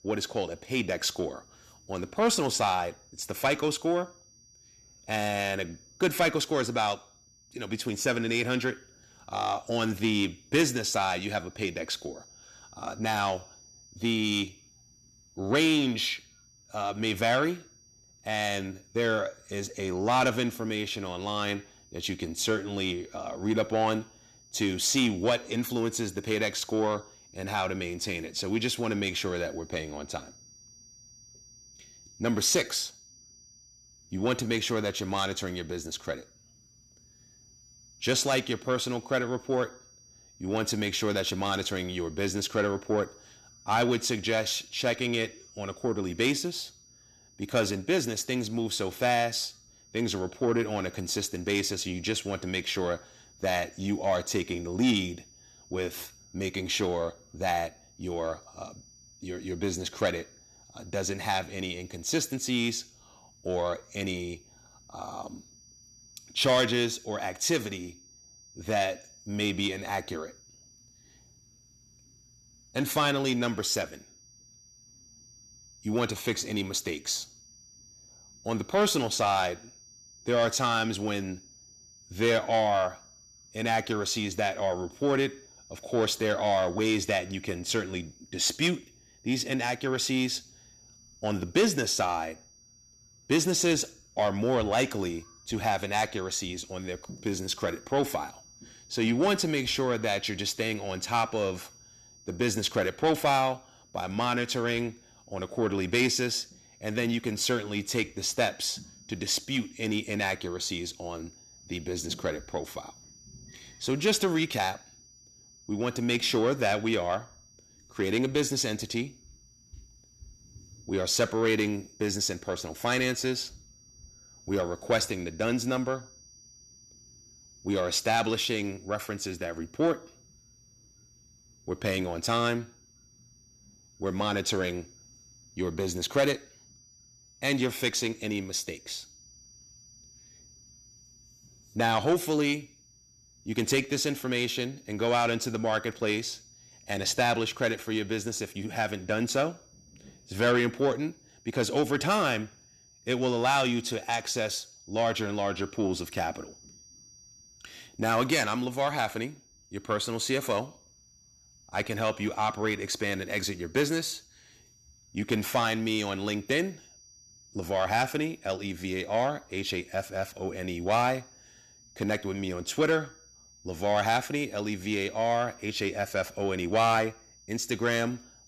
what is called a paydex score. On the personal side, it's the FICO score, and a good FICO score is about you know between seven and eight hundred. Uh, on the business side, you have a paydex score. Uh, now, the range. Uh, may vary, and there is a lot of information online that you can certainly uh, read up on to see what influences the PayDex score and how to maintain it. So, we just want to make sure that we're paying on time. Number six, you want to make sure that you're monitoring your business credit. Just like your personal credit report, you want to make sure that you're monitoring your business credit report. I would suggest checking it. On a quarterly basis, because in business things move so fast, things are reported on a consistent basis, and so you just want to make sure that you are taking the lead with making sure that your uh, your, your business credit uh, doesn't have any inconsistencies or any um, charges or activity that may be inaccurate. And finally, number seven you want to fix any mistakes on the personal side there are times when there are inaccuracies that are reported of course there are ways that you can certainly dispute these inaccuracies on the business side businesses are more likely to have inaccuracies on their business credit profile so you want to make sure that you're just staying on top of the business credit profile by monitoring on a quarterly basis, and then you can certainly take the steps to dispute any inaccuracies on the business credit profile. So, just to recap, we want to make sure that we are creating a business entity, we are separating business and personal finances, we are requesting the DUNS number, we are establishing references that report, we're paying on time, we're monitoring your business credit, and you're fixing any mistakes. Now hopefully, you can take this information and go out into the marketplace and establish credit for your business if you haven't done so. It's very important because over time, it will allow you to access larger and larger pools of capital. Now again, I'm LeVar Haffney, your personal CFO. I can help you operate, expand, and exit your business. You can find me on LinkedIn, Lavar Haffoney, L-E-V-A-R-H-A-F-F-O-N-E-Y. Connect with me on Twitter, Lavar Hafney, L-E-V-A-R-H-A-F-F-O-N-E-Y. Instagram,